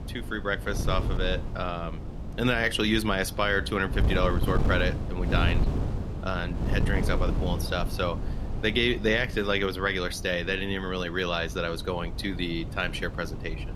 two free breakfasts off of it, um and then I actually used my Aspire two hundred fifty dollars resort credit, and we dined uh, and had drinks out by the pool and stuff. So they gave they acted like it was a regular stay. They didn't even really realize that I was going to the timeshare